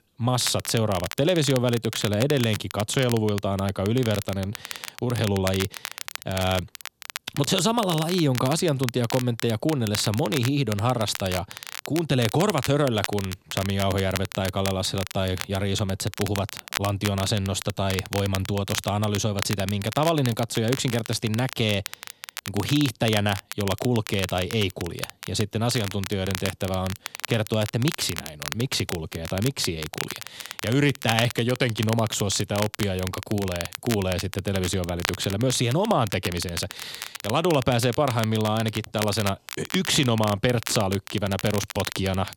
massat seuraavat television välityksellä, edelleenkin katsojaluvuiltaan aika ylivertainen urheilulaji. Mutta se on samalla laji, jonka asiantuntijakommentteja kuunnellessa moni hiihdon harrastaja kuuntelee korvat höröllä, kun Sami Auhojärvet tai Kalle Lassilä tai Jari Isometset puhuvat lantion asennosta tai voimantuotosta, analysoivat sitä, minkä tavallinen katsoja yksinkertaisesti näkee niin hiihtäjänä, jolla kulkee tai ei kulje. Ja sitten asiantuntijoiden tehtävä on kertoa, että miksi näin on, miksi kulkee tai miksi ei kulje. Ja yrittää ehkä jotenkin omaksua sitä oppia, jonka kuulee, kuulee sitten television myös siihen omaan tekemiseensä. Ja ladulla pääsee parhaimmillaan ainakin tällaisena yksinomaan pertsaa lykkivänä peruspotkijana